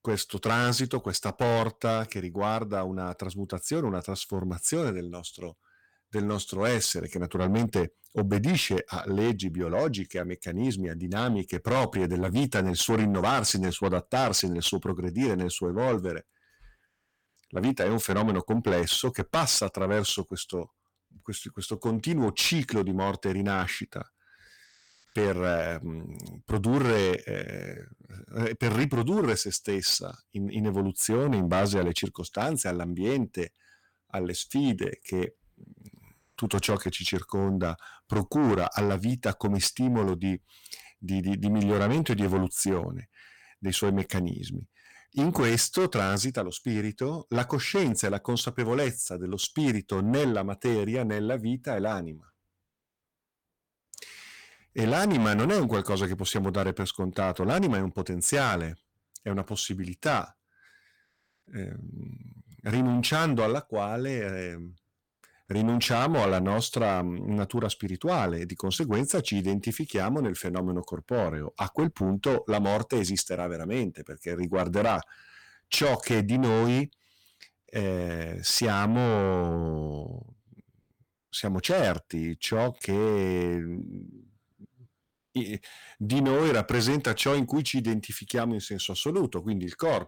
questo transito, questa porta che riguarda una trasmutazione, una trasformazione del nostro, del nostro essere, che naturalmente obbedisce a leggi biologiche, a meccanismi, a dinamiche proprie della vita nel suo rinnovarsi, nel suo adattarsi, nel suo progredire, nel suo evolvere. La vita è un fenomeno complesso che passa attraverso questo, questo, questo continuo ciclo di morte e rinascita. Per, eh, produrre, eh, per riprodurre se stessa in, in evoluzione in base alle circostanze, all'ambiente, alle sfide che tutto ciò che ci circonda procura alla vita come stimolo di, di, di, di miglioramento e di evoluzione dei suoi meccanismi. In questo transita lo spirito, la coscienza e la consapevolezza dello spirito nella materia, nella vita e l'anima. E l'anima non è un qualcosa che possiamo dare per scontato, l'anima è un potenziale, è una possibilità. Eh, rinunciando alla quale eh, rinunciamo alla nostra natura spirituale, e di conseguenza ci identifichiamo nel fenomeno corporeo. A quel punto la morte esisterà veramente perché riguarderà ciò che di noi eh, siamo siamo certi, ciò che di noi rappresenta ciò in cui ci identifichiamo in senso assoluto, quindi il